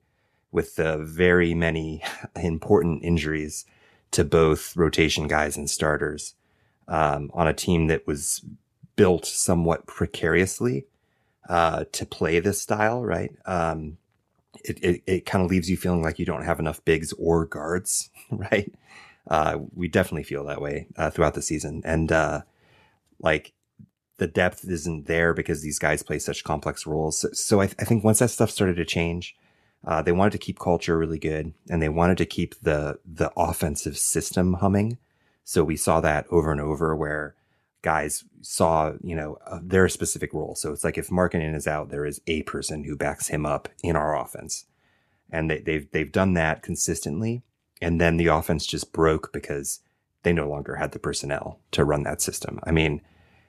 with the very many important injuries to both rotation guys and starters um, on a team that was built somewhat precariously uh, to play this style, right? Um, it it, it kind of leaves you feeling like you don't have enough bigs or guards, right? Uh, we definitely feel that way uh, throughout the season. And uh, like, the depth isn't there because these guys play such complex roles. So, so I, th- I think once that stuff started to change, uh, they wanted to keep culture really good and they wanted to keep the the offensive system humming. So we saw that over and over where guys saw you know uh, their specific role. So it's like if Markin is out, there is a person who backs him up in our offense, and they, they've they've done that consistently. And then the offense just broke because they no longer had the personnel to run that system. I mean.